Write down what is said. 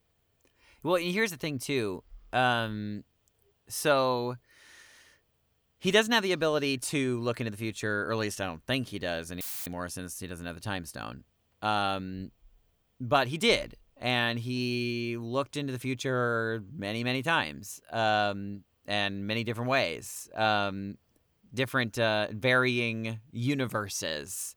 yeah. well here's the thing too Um so, he doesn't have the ability to look into the future, or at least I don't think he does anymore since he doesn't have the time stone. Um, but he did. And he looked into the future many, many times um, and many different ways, um, different uh, varying universes